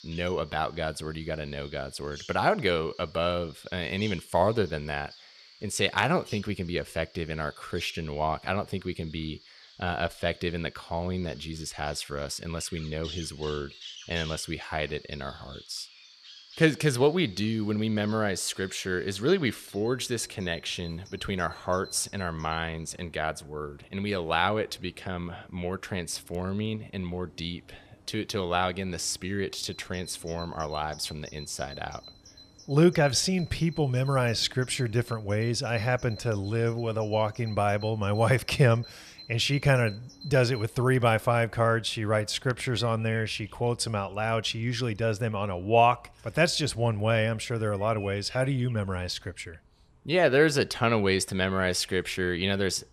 know about God's word. You got to know God's word. But I would go above and even farther than that and say, I don't think we can be effective in our Christian walk. I don't think we can be. Uh, effective in the calling that Jesus has for us unless we know his word and unless we hide it in our hearts. Cuz cuz what we do when we memorize scripture is really we forge this connection between our hearts and our minds and God's word and we allow it to become more transforming and more deep to to allow again the spirit to transform our lives from the inside out. Luke, I've seen people memorize scripture different ways. I happen to live with a walking Bible, my wife, Kim, and she kind of does it with three by five cards. She writes scriptures on there, she quotes them out loud. She usually does them on a walk, but that's just one way. I'm sure there are a lot of ways. How do you memorize scripture? Yeah, there's a ton of ways to memorize scripture. You know, there's